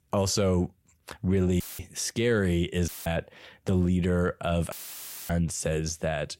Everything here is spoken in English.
also really scary is that the leader of azerbaijan says that